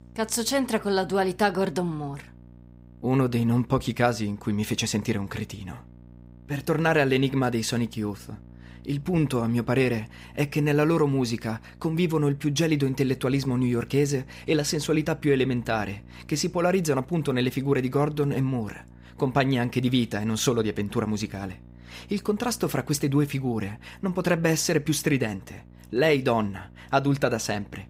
Cazzo c'entra con la dualità Gordon Moore? Uno dei non pochi casi in cui mi fece sentire un cretino. Per tornare all'enigma dei Sonic Youth, il punto, a mio parere, è che nella loro musica convivono il più gelido intellettualismo newyorkese e la sensualità più elementare, che si polarizzano appunto nelle figure di Gordon e Moore, compagni anche di vita e non solo di avventura musicale. Il contrasto fra queste due figure non potrebbe essere più stridente: lei, donna, adulta da sempre,